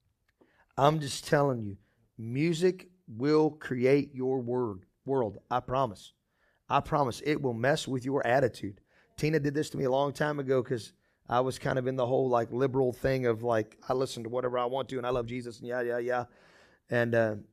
I'm just telling you, music will create your word, world. I promise. I promise. It will mess with your attitude. Tina did this to me a long time ago because I was kind of in the whole like liberal thing of like I listen to whatever I want to and I love Jesus and yeah yeah yeah, and